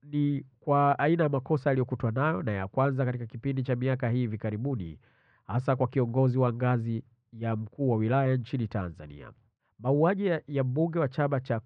ni kwa aina ya makosa yaliyokutwa nayo na ya kwanza katika kipindi cha miaka hii hivi karibuni hasa kwa kiongozi wa ngazi ya mkuu wa wilaya nchini tanzania mauaji ya mbunge wa chama cha